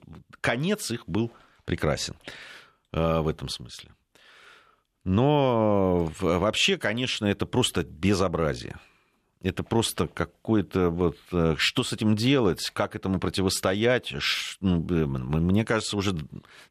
конец их был прекрасен в этом смысле но вообще конечно это просто безобразие это просто какое-то вот что с этим делать как этому противостоять мне кажется уже